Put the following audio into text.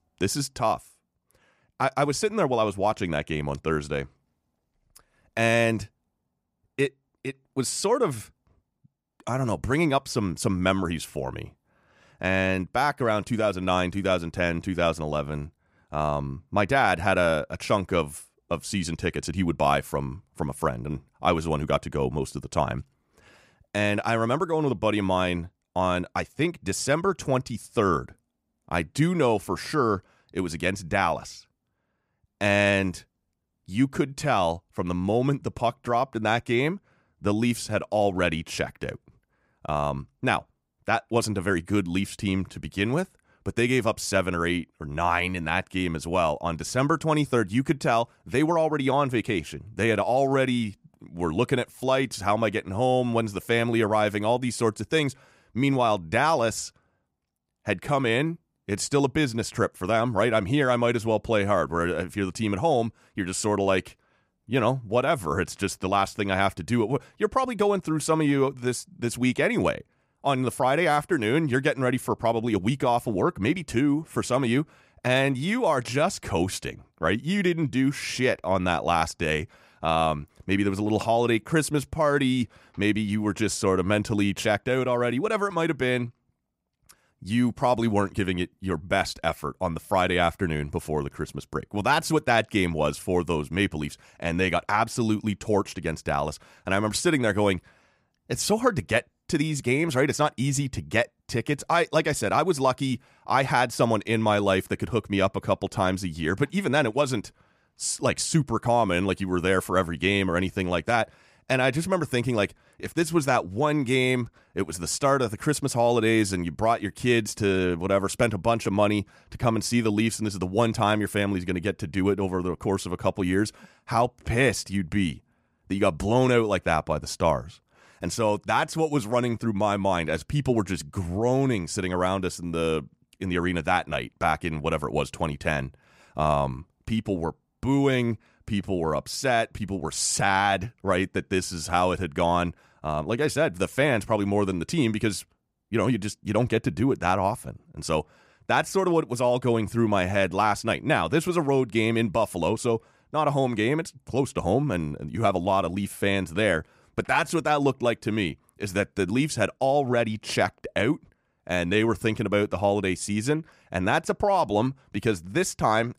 this is tough. I, I was sitting there while I was watching that game on Thursday, and it it was sort of. I don't know, bringing up some, some memories for me. And back around 2009, 2010, 2011, um, my dad had a, a chunk of, of season tickets that he would buy from, from a friend. And I was the one who got to go most of the time. And I remember going with a buddy of mine on, I think December 23rd. I do know for sure it was against Dallas and you could tell from the moment the puck dropped in that game, the Leafs had already checked out. Um, now that wasn't a very good leafs team to begin with but they gave up seven or eight or nine in that game as well on december 23rd you could tell they were already on vacation they had already were looking at flights how am i getting home when's the family arriving all these sorts of things meanwhile dallas had come in it's still a business trip for them right i'm here i might as well play hard where if you're the team at home you're just sort of like you know, whatever. It's just the last thing I have to do. You're probably going through some of you this this week anyway. On the Friday afternoon, you're getting ready for probably a week off of work, maybe two for some of you, and you are just coasting, right? You didn't do shit on that last day. Um, maybe there was a little holiday Christmas party. Maybe you were just sort of mentally checked out already. Whatever it might have been you probably weren't giving it your best effort on the friday afternoon before the christmas break. Well, that's what that game was for those maple leafs and they got absolutely torched against Dallas. And I remember sitting there going, "It's so hard to get to these games, right? It's not easy to get tickets." I like I said, I was lucky. I had someone in my life that could hook me up a couple times a year, but even then it wasn't like super common like you were there for every game or anything like that and i just remember thinking like if this was that one game it was the start of the christmas holidays and you brought your kids to whatever spent a bunch of money to come and see the leafs and this is the one time your family's going to get to do it over the course of a couple years how pissed you'd be that you got blown out like that by the stars and so that's what was running through my mind as people were just groaning sitting around us in the in the arena that night back in whatever it was 2010 um, people were booing People were upset. People were sad, right? That this is how it had gone. Um, like I said, the fans probably more than the team, because you know you just you don't get to do it that often. And so that's sort of what was all going through my head last night. Now this was a road game in Buffalo, so not a home game. It's close to home, and, and you have a lot of Leaf fans there. But that's what that looked like to me: is that the Leafs had already checked out. And they were thinking about the holiday season. And that's a problem because this time